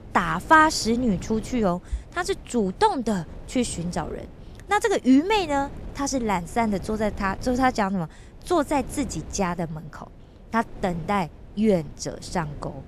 打发使女出去哦，他是主动的去寻找人。那这个愚昧呢？他是懒散的坐在他，就是他讲什么，坐在自己家的门口，他等待愿者上钩